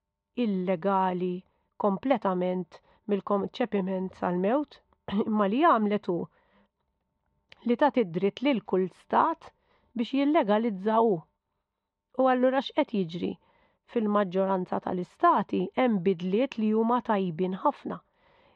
illegali kompletament mill-komċepiment sal mewt ma li għamletu li ta' tidrit li l-kull stat biex jillegalizzaw. U għallura xqet jġri fil-maġġoranza tal-istati hemm bidliet li huma tajbin ħafna.